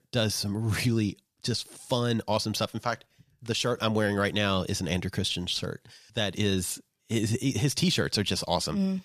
does some really just fun, awesome stuff. In fact, the shirt I'm wearing right now is an Andrew Christian shirt. That is, is his t shirts are just awesome.